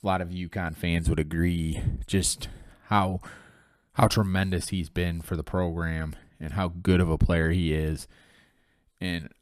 a lot of UConn fans would agree just how how tremendous he's been for the program and how good of a player he is. And